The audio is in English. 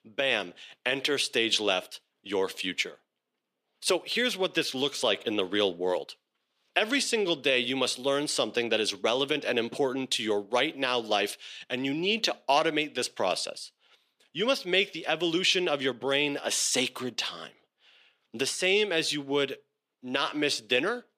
bam, enter stage left, your future. So here's what this looks like in the real world. Every single day, you must learn something that is relevant and important to your right now life, and you need to automate this process. You must make the evolution of your brain a sacred time. The same as you would not miss dinner,